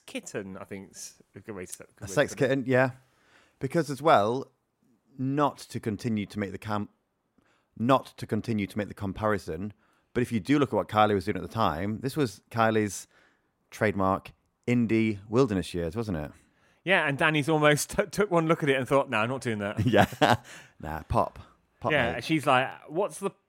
kitten, I think it's a good way to say it. A, a sex think. kitten, yeah. Because, as well, not to continue to make the camp not to continue to make the comparison but if you do look at what Kylie was doing at the time this was Kylie's trademark indie wilderness years wasn't it yeah and Danny's almost t- took one look at it and thought no nah, I'm not doing that yeah nah pop, pop yeah mate. she's like what's the